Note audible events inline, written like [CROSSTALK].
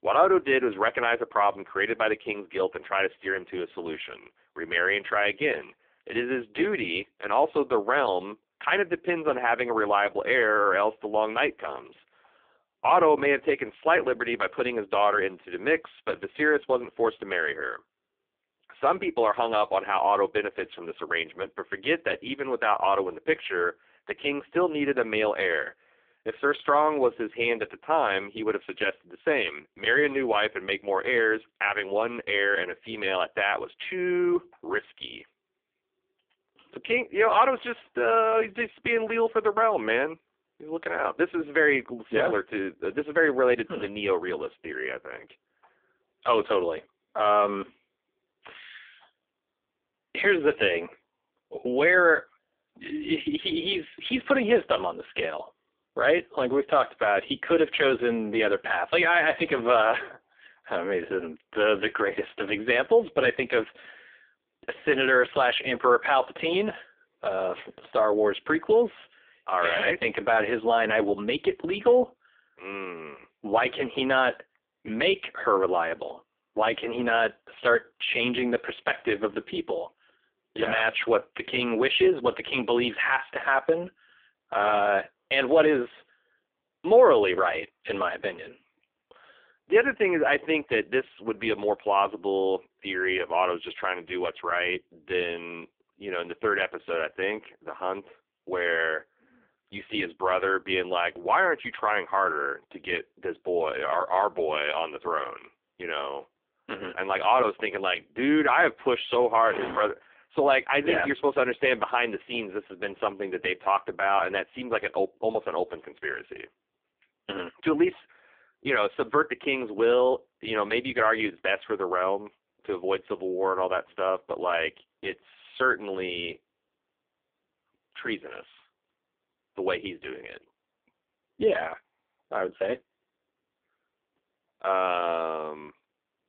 What Otto did was recognize a problem created by the king's guilt and try to steer him to a solution. Remarry and try again. It is his duty, and also the realm, kind of depends on having a reliable heir, or else the long night comes. Otto may have taken slight liberty by putting his daughter into the mix, but Viserys wasn't forced to marry her. Some people are hung up on how Otto benefits from this arrangement, but forget that even without Otto in the picture, the king still needed a male heir. If Sir Strong was his hand at the time, he would have suggested the same. Marry a new wife and make more heirs, having one heir and a female at that was too risky. So king, you know, Otto's just uh, he's just being leal for the realm, man. He's looking out. This is very similar yeah. to uh, this is very related hmm. to the neorealist theory. I think. Oh, totally. Um, here's the thing: where he, he's he's putting his thumb on the scale, right? Like we've talked about, he could have chosen the other path. Like I, I think of uh, I maybe mean, isn't the the greatest of examples, but I think of Senator slash Emperor Palpatine uh, from the [LAUGHS] Star Wars prequels. All right. And I think about his line, I will make it legal. Mm. Why can he not make her reliable? Why can he not start changing the perspective of the people to yeah. match what the king wishes, what the king believes has to happen, yeah. uh, and what is morally right, in my opinion? The other thing is, I think that this would be a more plausible theory of Otto's just trying to do what's right than, you know, in the third episode, I think, The Hunt, where. You see his brother being like, "Why aren't you trying harder to get this boy, our our boy, on the throne?" You know, mm-hmm. and like Otto's thinking, "Like, dude, I have pushed so hard." His brother, so like, I think yeah. you're supposed to understand behind the scenes this has been something that they've talked about, and that seems like an op- almost an open conspiracy mm-hmm. to at least, you know, subvert the king's will. You know, maybe you could argue it's best for the realm to avoid civil war and all that stuff, but like, it's certainly treasonous. The way he's doing it, yeah, I would say. Um,